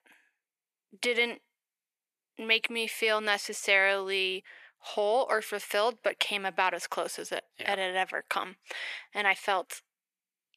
didn't make me feel necessarily whole or fulfilled, but came about as close as as it had ever come. And I felt